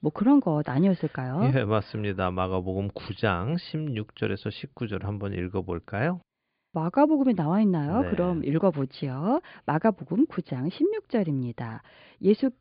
뭐 그런 것 아니었을까요? 예, 맞습니다. 마가복음 9장 16절에서 1 9절 한번 읽어 볼까요? 마가복음에 나와 있나요? 네. 그럼 읽어보지요. 마가복음 9장 16절입니다.